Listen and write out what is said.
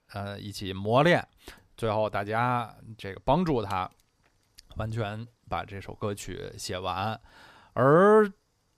呃一起磨练。最后，大家这个帮助他完全把这首歌曲写完，而